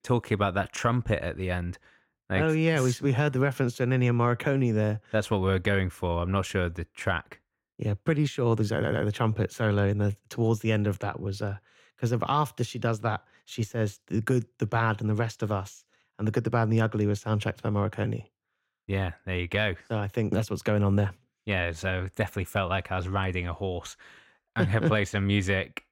Talking about that trumpet at the end. Like, oh, yeah. We, we heard the reference to Ninia Morricone there. That's what we are going for. I'm not sure of the track. Yeah, pretty sure there's a like the trumpet solo in the towards the end of that was because uh, of after she does that, she says the good, the bad, and the rest of us. And the good, the bad, and the ugly was soundtracked by Morricone. Yeah, there you go. Uh, I think that's what's going on there. Yeah, so definitely felt like I was riding a horse. I'm going to play some music